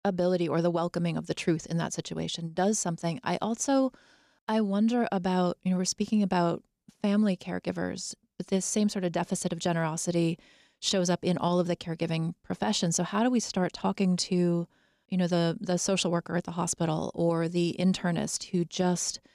ability or the welcoming of the truth in that situation does something i also i wonder about you know we're speaking about family caregivers but this same sort of deficit of generosity shows up in all of the caregiving professions so how do we start talking to you know, the the social worker at the hospital or the internist who just